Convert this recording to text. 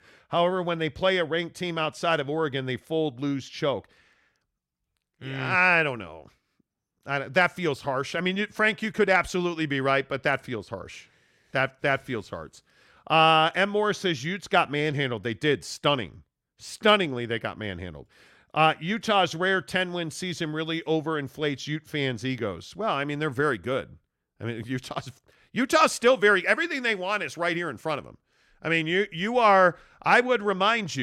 However, when they play a ranked team outside of Oregon, they fold lose choke. Mm. Yeah, I don't know. I don't, that feels harsh. I mean, Frank, you could absolutely be right, but that feels harsh. That that feels harsh. Uh, M. Morris says Utes has got manhandled. They did stunning, stunningly. They got manhandled. Uh, Utah's rare ten-win season really overinflates Ute fans' egos. Well, I mean, they're very good. I mean, Utah, Utah's still very. Everything they want is right here in front of them. I mean, you you are. I would remind